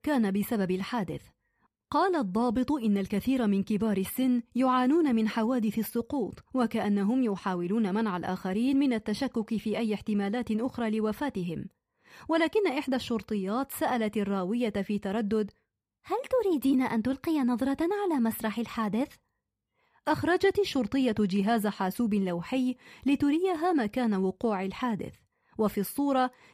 كان بسبب الحادث قال الضابط ان الكثير من كبار السن يعانون من حوادث السقوط وكانهم يحاولون منع الاخرين من التشكك في اي احتمالات اخرى لوفاتهم ولكن احدى الشرطيات سالت الراويه في تردد هل تريدين ان تلقي نظره على مسرح الحادث اخرجت الشرطيه جهاز حاسوب لوحي لتريها مكان وقوع الحادث وفي الصوره